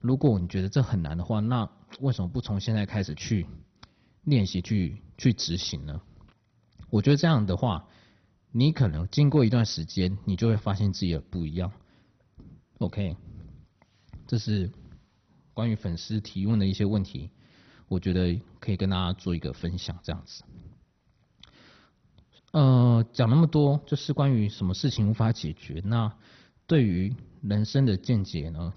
如果你觉得这很难的话，那为什么不从现在开始去练习去、去去执行呢？我觉得这样的话，你可能经过一段时间，你就会发现自己的不一样。OK，这是。关于粉丝提问的一些问题，我觉得可以跟大家做一个分享，这样子。呃，讲那么多，就是关于什么事情无法解决。那对于人生的见解呢